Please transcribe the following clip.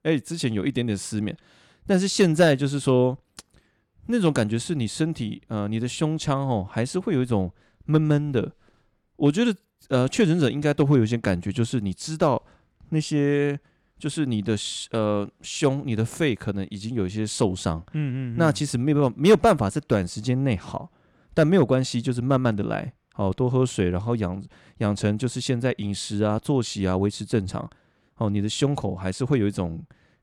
哎、欸、之前有一点点失眠，但是现在就是说。那种感觉是你身体，呃，你的胸腔哦，还是会有一种闷闷的。我觉得，呃，确诊者应该都会有一些感觉，就是你知道那些，就是你的呃胸、你的肺可能已经有一些受伤。嗯嗯,嗯。那其实没办法，没有办法在短时间内好，但没有关系，就是慢慢的来，好多喝水，然后养养成，就是现在饮食啊、作息啊维持正常。哦，你的胸口还是会有一种